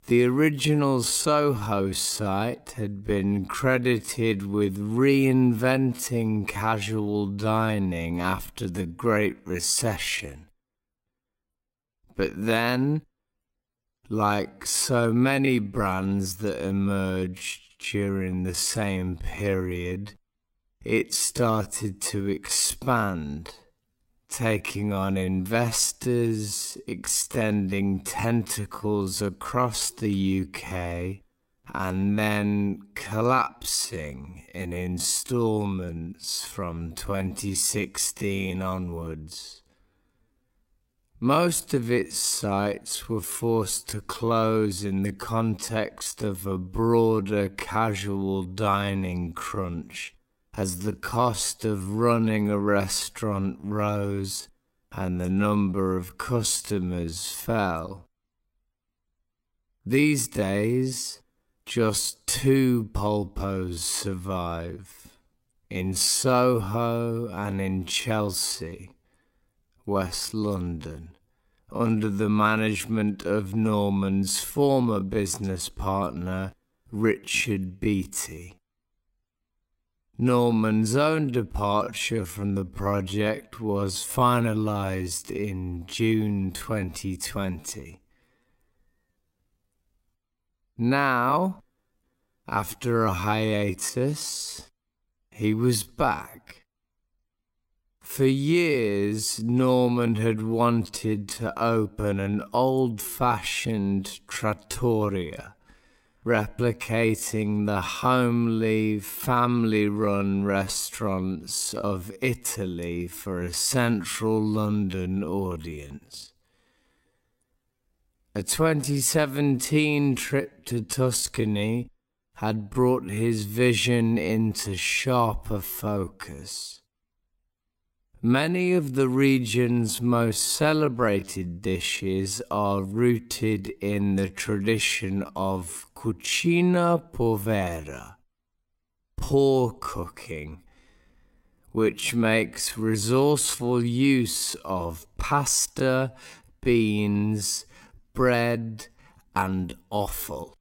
the original Soho site had been credited with reinventing casual dining after the Great Recession. But then, like so many brands that emerged during the same period it started to expand taking on investors extending tentacles across the UK and then collapsing in instalments from 2016 onwards most of its sites were forced to close in the context of a broader casual dining crunch as the cost of running a restaurant rose and the number of customers fell these days just 2 pulpos survive in Soho and in Chelsea west london under the management of Norman's former business partner, Richard Beatty. Norman's own departure from the project was finalised in June 2020. Now, after a hiatus, he was back. For years, Norman had wanted to open an old fashioned trattoria, replicating the homely, family run restaurants of Italy for a central London audience. A 2017 trip to Tuscany had brought his vision into sharper focus many of the region's most celebrated dishes are rooted in the tradition of cucina povera poor cooking which makes resourceful use of pasta beans bread and offal